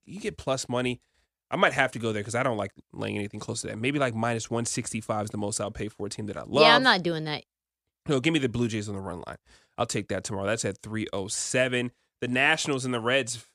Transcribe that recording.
you get plus money. I might have to go there because I don't like laying anything close to that. Maybe like minus one sixty five is the most I'll pay for a team that I love. Yeah, I'm not doing that. No, give me the Blue Jays on the run line. I'll take that tomorrow. That's at three oh seven. The Nationals and the Reds